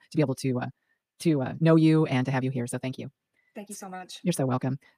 to be able to uh, to uh, know you and to have you here so thank you Thank you so much. You're so welcome.